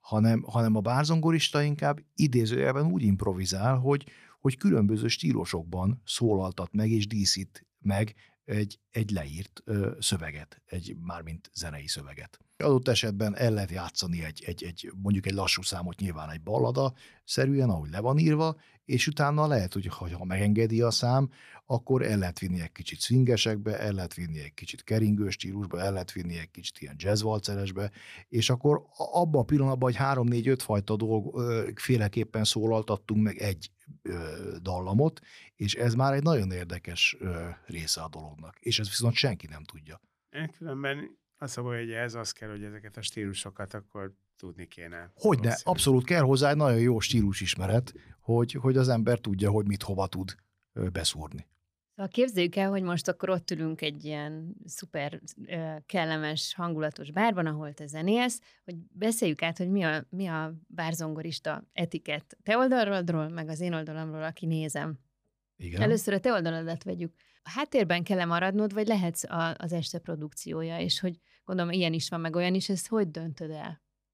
Hanem, hanem a bárzongorista inkább idézőjelben úgy improvizál, hogy hogy különböző stílusokban szólaltat meg és díszít meg egy, egy, leírt ö, szöveget, egy mármint zenei szöveget. Adott esetben el lehet játszani egy, egy, egy, mondjuk egy lassú számot, nyilván egy ballada szerűen, ahogy le van írva, és utána lehet, hogy ha megengedi a szám, akkor el lehet vinni egy kicsit szingesekbe, el lehet vinni egy kicsit keringő stílusba, el lehet vinni egy kicsit ilyen jazzvalceresbe, és akkor abban a pillanatban, egy három, négy, öt fajta dolog féleképpen szólaltattunk meg egy, dallamot, és ez már egy nagyon érdekes része a dolognak. És ez viszont senki nem tudja. Én különben azt mondom, hogy ez az kell, hogy ezeket a stílusokat akkor tudni kéne. Hogyne, abszolút kell hozzá egy nagyon jó stílus ismeret, hogy, hogy az ember tudja, hogy mit hova tud beszúrni. Szóval képzeljük el, hogy most akkor ott ülünk egy ilyen szuper eh, kellemes, hangulatos bárban, ahol te zenélsz, hogy beszéljük át, hogy mi a, mi bárzongorista etiket te oldalról, meg az én oldalamról, aki nézem. Igen. Először a te oldaladat vegyük. A háttérben kell maradnod, vagy lehetsz a, az este produkciója, és hogy gondolom, ilyen is van, meg olyan is, ezt hogy döntöd el?